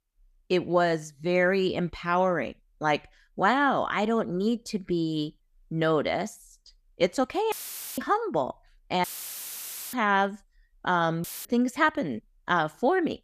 it was very empowering. Like, wow, I don't need to be noticed. It's okay, humble and have um, things happen uh, for me.